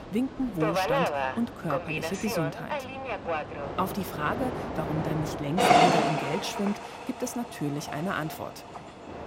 winken Wohlstand und körperliche Gesundheit. Auf die Frage, warum dann nicht längst jeder in Geld schwimmt, gibt es natürlich eine Antwort.